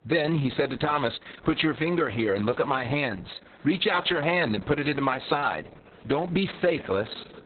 Then he said to Thomas, Put your finger here and look at my hands. Reach out your hand and put it into my side. Don't be faithless,